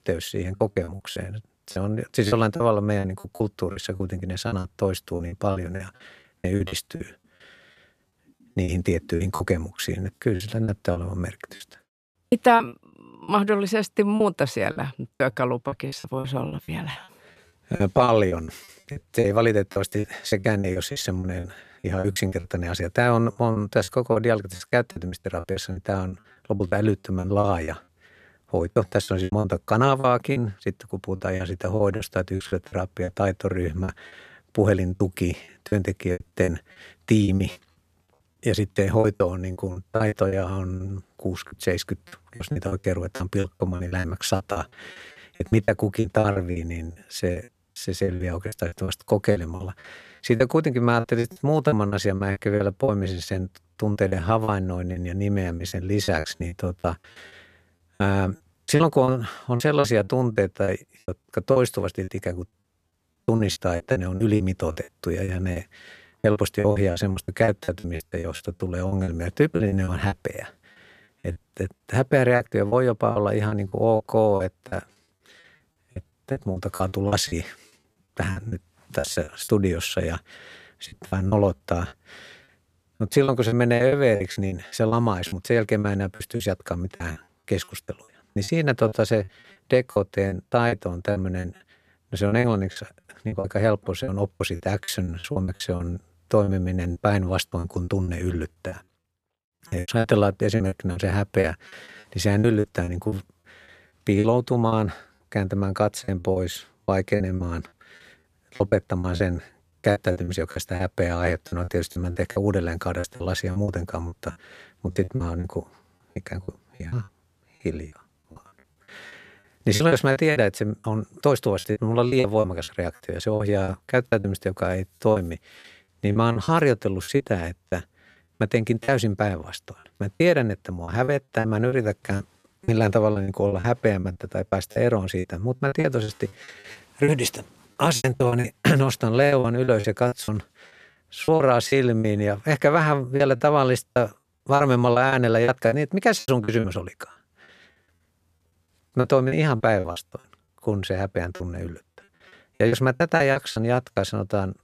siihen kokemukseen. Se on, siis jollain tavalla meidän kulttuurissa kuitenkin ne sanat toistuu niin paljon ja ne yhdistyy niihin tiettyihin kokemuksiin. Et kyllä, sillä näyttää olevan merkitystä. Mitä mahdollisesti muuta siellä työkalupakissa voisi olla vielä? Ää, paljon. Että ei valitettavasti sekään ei ole siis semmoinen ihan yksinkertainen asia. Tämä on, on, tässä koko dialektisessa käyttäytymisterapiassa, niin tämä on lopulta älyttömän laaja hoito. Tässä on siis monta kanavaakin, sitten kun puhutaan ihan siitä hoidosta, että yksilöterapia, taitoryhmä, puhelintuki, työntekijöiden tiimi. Ja sitten se hoito on niin kuin, taitoja on 60-70, jos niitä oikein ruvetaan pilkkomaan, niin lähemmäksi 100. Että mitä kukin tarvii, niin se se selviää oikeastaan sitten vasta kokeilemalla. Siitä kuitenkin mä ajattelin, että muutaman asian mä ehkä vielä poimisin sen tunteiden havainnoinnin ja nimeämisen lisäksi, niin silloin kun on sellaisia tunteita, jotka toistuvasti ikään kuin tunnistaa, että ne on ylimitotettuja ja ne helposti ohjaa semmoista käyttäytymistä, josta tulee ongelmia. Tyypillinen on häpeä. Häpeä reaktio voi jopa olla ihan niin kuin ok, että, että multa kaatuu lasi tähän nyt tässä studiossa ja sitten vähän nolottaa. Mut silloin kun se menee överiksi, niin se lamaisi, mutta sen jälkeen mä enää pystyisi jatkamaan mitään keskusteluja. Niin siinä tota se dekoteen taito on tämmöinen, no se on englanniksi niin aika helppo, se on opposite action, suomeksi se on toimiminen päinvastoin kuin tunne yllyttää. Ja jos ajatellaan, että esimerkkinä on se häpeä, niin sehän yllyttää niin piiloutumaan, kääntämään katseen pois, vaikenemaan – lopettamaan sen käyttäytymisen, joka sitä häpeää aiheuttaa. No tietysti mä en ehkä uudelleen kaada sitä lasia muutenkaan, mutta, mutta sitten mä oon niin kuin ikään kuin ihan hiljaa vaan. Niin silloin, jos mä tiedän, että se on toistuvasti, että mulla on liian voimakas reaktio ja se ohjaa käyttäytymistä, joka ei toimi, niin mä oon harjoitellut sitä, että mä teenkin täysin päinvastoin. Mä tiedän, että mua hävettää, mä en yritäkään millään tavalla niin kuin olla häpeämättä tai päästä eroon siitä, mutta mä tietoisesti ryhdistän Asentoani nostan leuan ylös ja katson suoraan silmiin ja ehkä vähän vielä tavallista varmemmalla äänellä jatkan, niin että mikä se sun kysymys olikaan? Mä toimin ihan päinvastoin, kun se häpeän tunne yllyttää. Ja jos mä tätä jaksan jatkaa, sanotaan,